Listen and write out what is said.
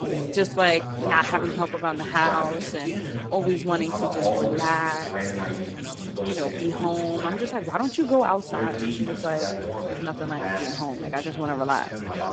Just like not having help around the house and always wanting to just relax and you know be home. I'm just like, why don't you go outside? And she's mm-hmm. just like, there's nothing like being home. Like I just want to relax.